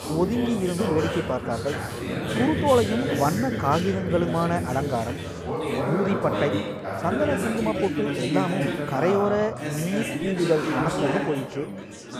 ஒதுங்கி இருந்து வேடிக்கை பார்த்தார்கள் குறுத்தோலையும் வண்ண காகிதங்களுமான அலங்காரம் விபூதிப்பட்டை சந்தன குங்கும பொட்டு எல்லாமும் கரையோர நீர் பூவிதல் மனத்தோடு போயிற்று